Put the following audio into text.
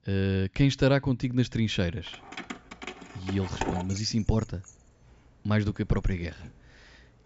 uh, quem estará contigo nas trincheiras e ele responde, mas isso importa mais do que a própria guerra